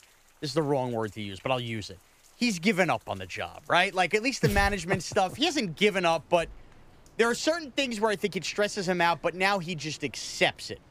This is the wrong word to use, but I'll use it. He's given up on the job, right? Like, at least the management stuff, he hasn't given up, but there are certain things where I think it stresses him out, but now he just accepts it.